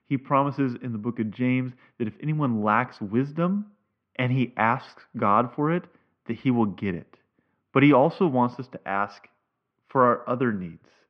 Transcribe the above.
he promises in the book of James that if anyone lacks wisdom, and he asks God for it, that he will get it. But he also wants us to ask for our other needs.